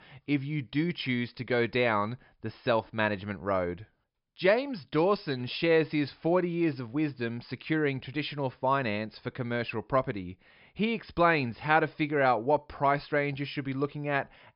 if you do choose to go down the self-management road James Dawson shares his 40 years of wisdom securing traditional finance for commercial property. He explains how to figure out what price range you should be looking at